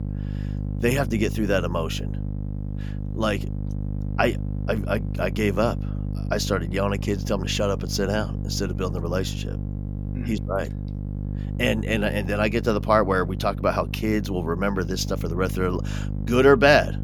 they have to get through that emotion like i i i, I gave up I started yelling at kids to tell them to shut up and sit down instead of building a relationship. Mm-hmm. He's right, and and and then I get to the part where we talk about how kids will remember this stuff for the rest of their life, good or bad.